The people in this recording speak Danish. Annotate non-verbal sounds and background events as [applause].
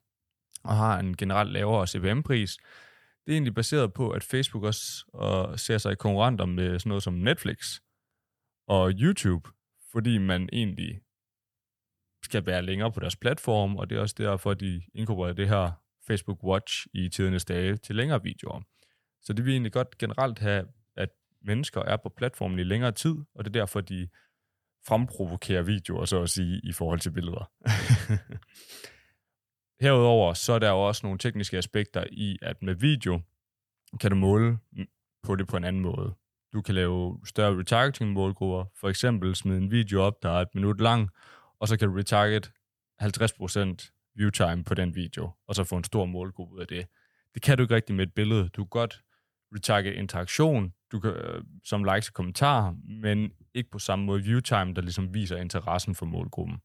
og har en generelt lavere CPM-pris, det er egentlig baseret på, at Facebook også ser sig i konkurrenter med sådan noget som Netflix og YouTube, fordi man egentlig skal være længere på deres platform, og det er også derfor, de inkorporerer det her Facebook Watch i tidernes dage til længere videoer. Så det vil egentlig godt generelt have, at mennesker er på platformen i længere tid, og det er derfor, de fremprovokerer videoer, så sige, i forhold til billeder. [laughs] Herudover, så er der også nogle tekniske aspekter i, at med video kan du måle på det på en anden måde. Du kan lave større retargeting-målgrupper, for eksempel smide en video op, der er et minut lang, og så kan du retarget 50% view time på den video, og så få en stor målgruppe ud af det. Det kan du ikke rigtig med et billede. Du kan godt retarget interaktion, du kan, øh, som likes og kommentarer, men ikke på samme måde viewtime, time, der ligesom viser interessen for målgruppen.